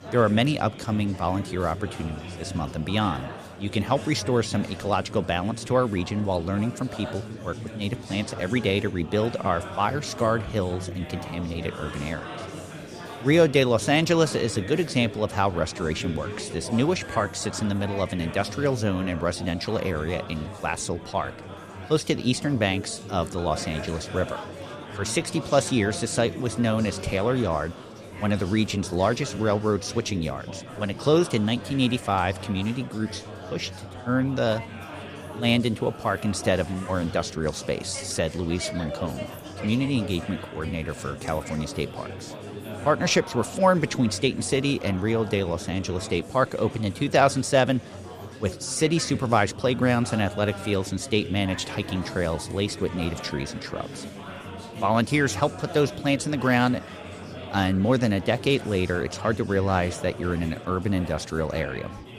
there are many upcoming volunteer opportunities this month and beyond. You can help restore some ecological balance to our region while learning from people who work with native plants every day to rebuild our fire scarred hills and contaminated urban areas. Rio de los Angeles is a good example of how restoration works. This newish park sits in the middle of an industrial zone and residential area in Glassell Park, close to the eastern banks of the Los Angeles River. For 60 plus years, the site was known as Taylor Yard, one of the region's largest railroad switching yards. When it closed in 1985, community groups pushed to turn the land into a park instead of a more industrial space, said Luis Rincon, community engagement coordinator for California State Parks. Partnerships were formed between state and city, and Rio de los Angeles State Park opened in 2007 with city supervised playgrounds and athletic fields and state managed hiking trails laced with native trees and shrubs. Volunteers helped put those plants in the ground, and more than a decade later, it's hard to realize that you're in an urban industrial area.